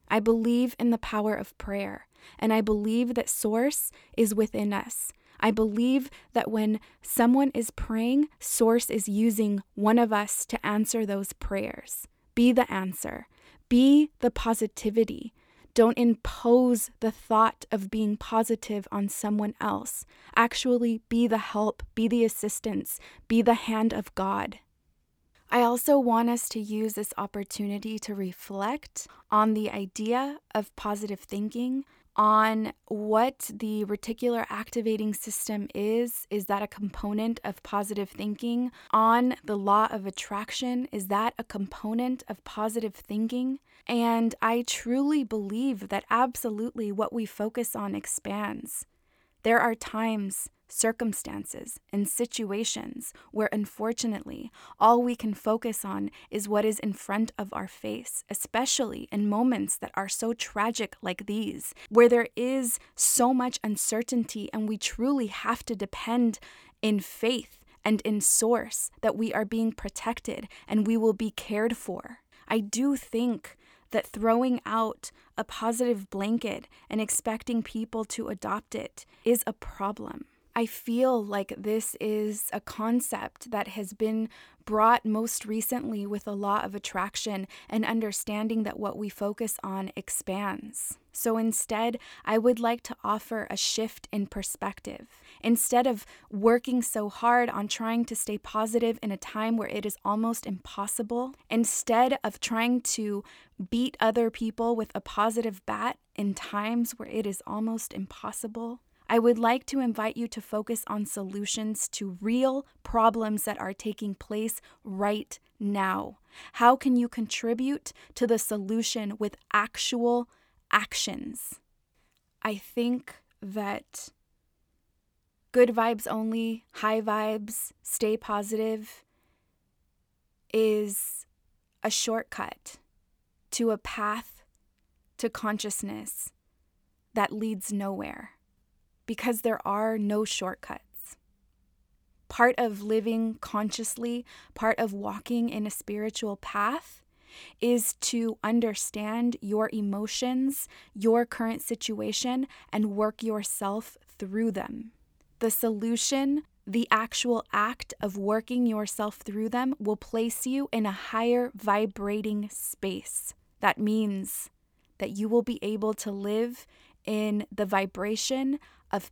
I believe in the power of prayer, and I believe that Source is within us. I believe that when someone is praying, Source is using one of us to answer those prayers. Be the answer. Be the positivity. Don't impose the thought of being positive on someone else. Actually, be the help, be the assistance, be the hand of God. I also want us to use this opportunity to reflect on the idea of positive thinking. On what the reticular activating system is, is that a component of positive thinking? On the law of attraction, is that a component of positive thinking? And I truly believe that absolutely what we focus on expands. There are times. Circumstances and situations where unfortunately all we can focus on is what is in front of our face, especially in moments that are so tragic like these, where there is so much uncertainty and we truly have to depend in faith and in source that we are being protected and we will be cared for. I do think that throwing out a positive blanket and expecting people to adopt it is a problem. I feel like this is a concept that has been brought most recently with a law of attraction and understanding that what we focus on expands. So instead, I would like to offer a shift in perspective. Instead of working so hard on trying to stay positive in a time where it is almost impossible, instead of trying to beat other people with a positive bat in times where it is almost impossible. I would like to invite you to focus on solutions to real problems that are taking place right now. How can you contribute to the solution with actual actions? I think that good vibes only, high vibes, stay positive is a shortcut to a path to consciousness that leads nowhere. Because there are no shortcuts. Part of living consciously, part of walking in a spiritual path, is to understand your emotions, your current situation, and work yourself through them. The solution, the actual act of working yourself through them, will place you in a higher vibrating space. That means that you will be able to live in the vibration, of